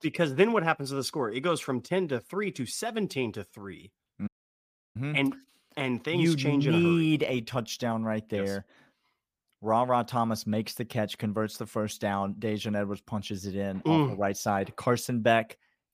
because then what happens to the score? It goes from 10 to 3 to 17 to 3. Mm-hmm. And and things you change. You need in a, hurry. a touchdown right there. Yes. Rah Rah Thomas makes the catch, converts the first down. Dejan Edwards punches it in mm. on the right side. Carson Beck,